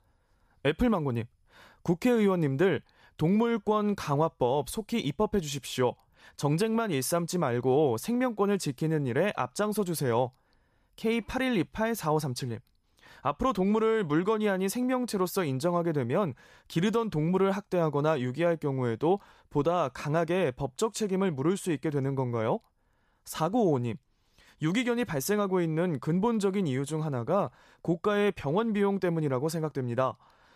애플망고님 국회의원님들 동물권 강화법 속히 입법해 주십시오 정쟁만 일삼지 말고 생명권을 지키는 일에 앞장서 주세요 K8128-4537님. 앞으로 동물을 물건이 아닌 생명체로서 인정하게 되면 기르던 동물을 학대하거나 유기할 경우에도 보다 강하게 법적 책임을 물을 수 있게 되는 건가요? 4955님. 유기견이 발생하고 있는 근본적인 이유 중 하나가 고가의 병원 비용 때문이라고 생각됩니다.